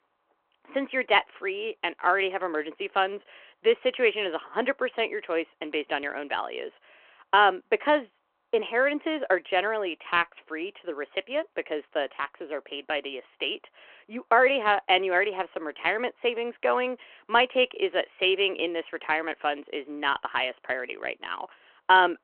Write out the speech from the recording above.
since you're debt free and already have emergency funds this situation is 100% your choice and based on your own values um, because inheritances are generally tax free to the recipient because the taxes are paid by the estate you already have and you already have some retirement savings going my take is that saving in this retirement funds is not the highest priority right now um,